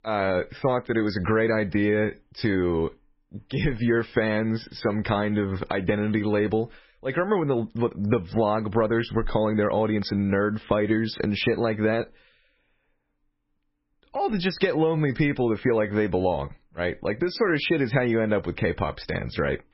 uh thought that it was a great idea to give your fans some kind of identity label. Like remember when the the vlog brothers were calling their audience nerd fighters and shit like that? All to just get lonely people to feel like they belong, right? Like this sort of shit is how you end up with K-pop stands, right?